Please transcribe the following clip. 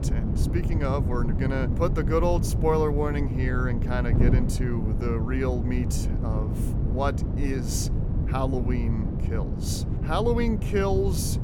And speaking of, we're going to put the good old spoiler warning here and kind of get into the real meat of what is. Halloween Kills. Halloween Kills